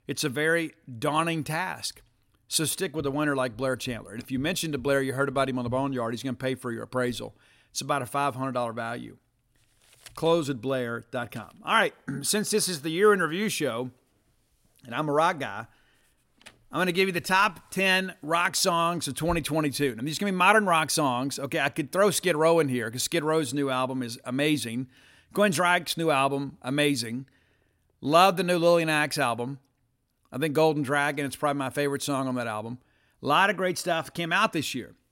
It's a very daunting task. So stick with a winner like Blair Chandler. And if you mentioned to Blair you heard about him on the Boneyard, he's going to pay for your appraisal. It's about a $500 value close with blair.com all right since this is the year in review show and i'm a rock guy i'm going to give you the top 10 rock songs of 2022 now these are going to be modern rock songs okay i could throw skid row in here because skid row's new album is amazing Gwen drake's new album amazing love the new lillian ax album i think golden dragon it's probably my favorite song on that album a lot of great stuff came out this year